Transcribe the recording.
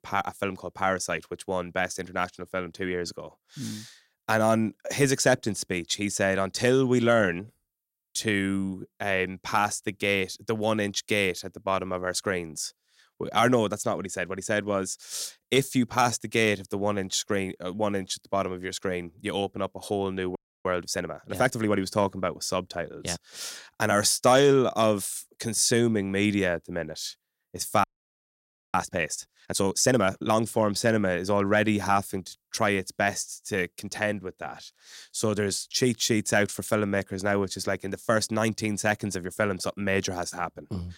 pa- a film called Parasite, which won Best International Film two years ago. Mm. And on his acceptance speech, he said, Until we learn to um, pass the gate, the one inch gate at the bottom of our screens, I know that's not what he said. What he said was, if you pass the gate of the one-inch screen, uh, one inch at the bottom of your screen, you open up a whole new world of cinema. And yeah. effectively, what he was talking about was subtitles. Yeah. And our style of consuming media at the minute is fast-paced, and so cinema, long-form cinema, is already having to try its best to contend with that. So there's cheat sheets out for filmmakers now, which is like in the first nineteen seconds of your film, something major has to happen.